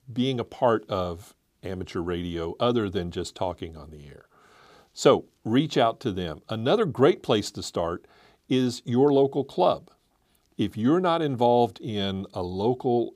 being a part of amateur radio other than just talking on the air. So reach out to them. Another great place to start is your local club. If you're not involved in a local